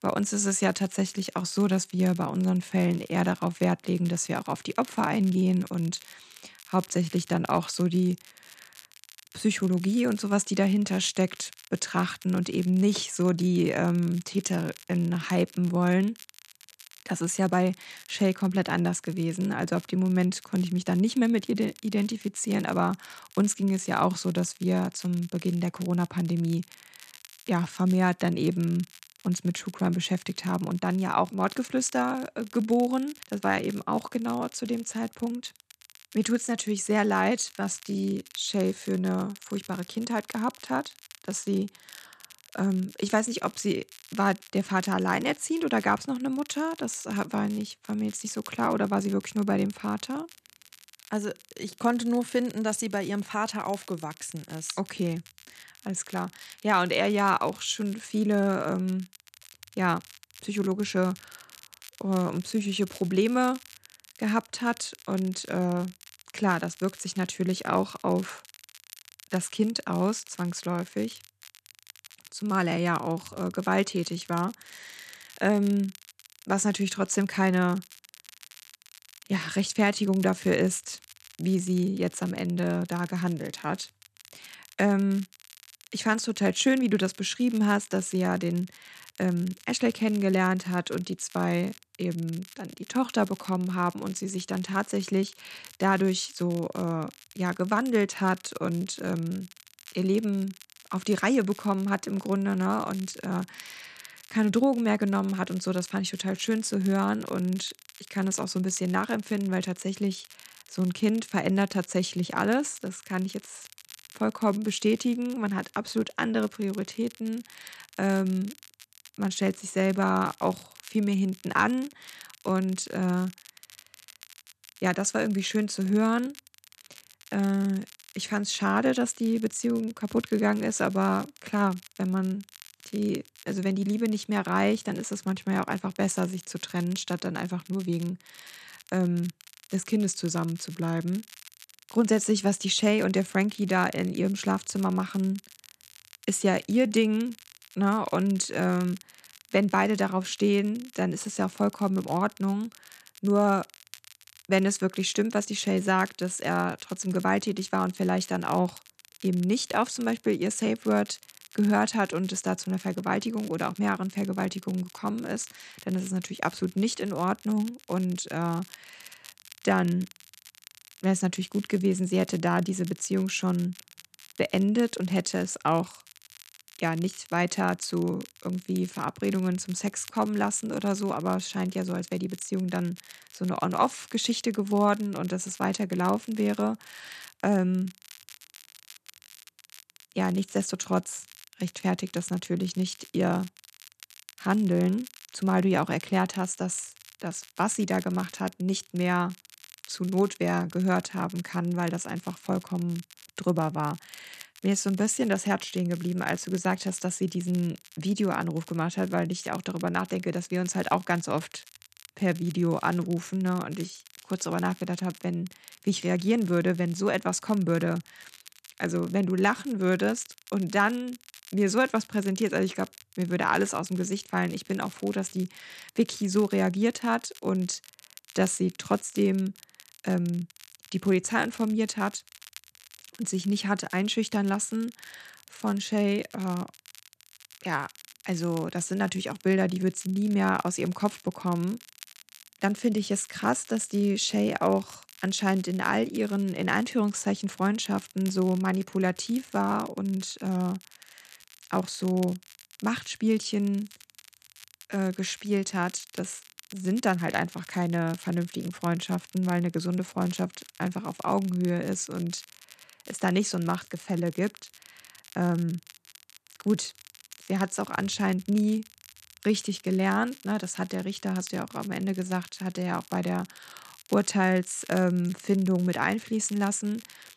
bei uns ist es ja tatsächlich auch so, dass wir bei unseren Fällen eher darauf Wert legen, dass wir auch auf die Opfer eingehen und hauptsächlich dann auch so die. Psychologie und sowas, die dahinter steckt, betrachten und eben nicht so die ähm, Täterin hypen wollen. Das ist ja bei Shay komplett anders gewesen. Also ab dem Moment konnte ich mich dann nicht mehr mit ihr identifizieren, aber uns ging es ja auch so, dass wir zum Beginn der Corona-Pandemie ja vermehrt dann eben uns mit True Crime beschäftigt haben und dann ja auch Mordgeflüster geboren. Das war ja eben auch genau zu dem Zeitpunkt. Mir tut es natürlich sehr leid, was die Shay für eine furchtbare Kindheit gehabt hat. Dass sie. Ähm, ich weiß nicht, ob sie. War der Vater alleinerziehend oder gab es noch eine Mutter? Das war, nicht, war mir jetzt nicht so klar. Oder war sie wirklich nur bei dem Vater? Also, ich konnte nur finden, dass sie bei ihrem Vater aufgewachsen ist. Okay, alles klar. Ja, und er ja auch schon viele. Ähm, ja, psychologische und äh, psychische Probleme gehabt hat. Und. Äh, Klar, das wirkt sich natürlich auch auf das Kind aus, zwangsläufig, zumal er ja auch äh, gewalttätig war, ähm, was natürlich trotzdem keine ja, Rechtfertigung dafür ist, wie sie jetzt am Ende da gehandelt hat. Ähm, ich fand es total schön, wie du das beschrieben hast, dass sie ja den ähm, Ashley kennengelernt hat und die zwei eben dann die Tochter bekommen haben und sie sich dann tatsächlich dadurch so, äh, ja, gewandelt hat und ähm, ihr Leben auf die Reihe bekommen hat im Grunde, ne, und äh, keine Drogen mehr genommen hat und so, das fand ich total schön zu hören und ich kann das auch so ein bisschen nachempfinden, weil tatsächlich, so ein Kind verändert tatsächlich alles, das kann ich jetzt vollkommen bestätigen, man hat absolut andere Prioritäten, ähm, man stellt sich selber auch viel mehr hinten an und äh, ja das war irgendwie schön zu hören äh, ich fand es schade dass die Beziehung kaputt gegangen ist aber klar wenn man die also wenn die Liebe nicht mehr reicht dann ist es manchmal auch einfach besser sich zu trennen statt dann einfach nur wegen ähm, des Kindes zusammen zu bleiben grundsätzlich was die Shay und der Frankie da in ihrem Schlafzimmer machen ist ja ihr Ding ne und ähm, wenn beide darauf stehen, dann ist es ja auch vollkommen in Ordnung. Nur wenn es wirklich stimmt, was die Shay sagt, dass er trotzdem gewalttätig war und vielleicht dann auch eben nicht auf zum Beispiel ihr Safe Word gehört hat und es da zu einer Vergewaltigung oder auch mehreren Vergewaltigungen gekommen ist, dann ist es natürlich absolut nicht in Ordnung. Und äh, dann wäre es natürlich gut gewesen, sie hätte da diese Beziehung schon beendet und hätte es auch ja, nicht weiter zu irgendwie Verabredungen zum Sex kommen lassen oder so, aber es scheint ja so, als wäre die Beziehung dann so eine On-Off-Geschichte geworden und dass es weiter gelaufen wäre. Ähm ja, nichtsdestotrotz rechtfertigt das natürlich nicht ihr Handeln, zumal du ja auch erklärt hast, dass das, was sie da gemacht hat, nicht mehr zu Notwehr gehört haben kann, weil das einfach vollkommen drüber war. Mir ist so ein bisschen das Herz stehen geblieben, als du gesagt hast, dass sie diesen Videoanruf gemacht hat, weil ich auch darüber nachdenke, dass wir uns halt auch ganz oft per Video anrufen. Ne? Und ich kurz darüber nachgedacht habe, wie ich reagieren würde, wenn so etwas kommen würde. Also wenn du lachen würdest und dann mir so etwas präsentierst. Also ich glaube, mir würde alles aus dem Gesicht fallen. Ich bin auch froh, dass die Vicky so reagiert hat und dass sie trotzdem ähm, die Polizei informiert hat. Und sich nicht hatte einschüchtern lassen von Shay. Äh, ja, also, das sind natürlich auch Bilder, die wird sie nie mehr aus ihrem Kopf bekommen. Dann finde ich es krass, dass die Shay auch anscheinend in all ihren, in Einführungszeichen Freundschaften so manipulativ war und äh, auch so Machtspielchen äh, gespielt hat. Das sind dann halt einfach keine vernünftigen Freundschaften, weil eine gesunde Freundschaft einfach auf Augenhöhe ist und es da nicht so ein Machtgefälle gibt. Ähm, gut, sie hat es auch anscheinend nie richtig gelernt. Ne? Das hat der Richter, hast du ja auch am Ende gesagt, hat er ja auch bei der Urteilsfindung ähm, mit einfließen lassen.